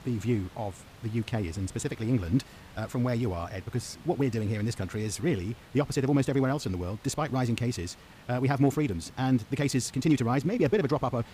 the view of the UK is, and specifically England. Uh, from where you are, Ed, because what we're doing here in this country is really the opposite of almost everywhere else in the world. Despite rising cases, uh, we have more freedoms, and the cases continue to rise. Maybe a bit of a drop up, a